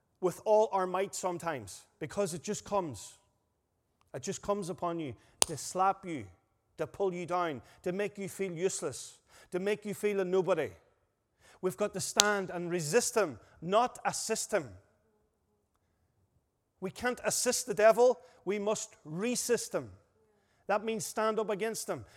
with all our might sometimes because it just comes. It just comes upon you to slap you, to pull you down, to make you feel useless, to make you feel a nobody. We've got to stand and resist Him, not assist Him. We can't assist the devil, we must resist Him. That means stand up against them